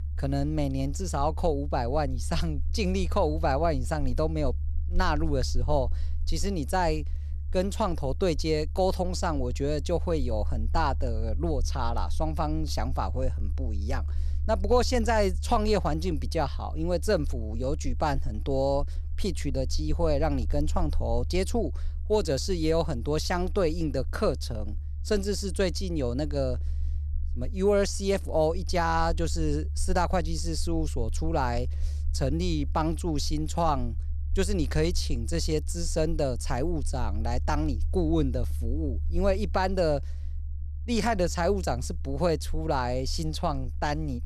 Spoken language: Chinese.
可能每年至少要扣五百万以上，净利扣五百万以上，你都没有纳入的时候，其实你在。跟创投对接沟通上，我觉得就会有很大的落差啦。双方想法会很不一样。那不过现在创业环境比较好，因为政府有举办很多 pitch 的机会，让你跟创投接触，或者是也有很多相对应的课程，甚至是最近有那个什么 u r c f o 一家，就是四大会计师事务所出来成立帮助新创。就是你可以请这些资深的财务长来当你顾问的服务，因为一般的厉害的财务长是不会出来新创当你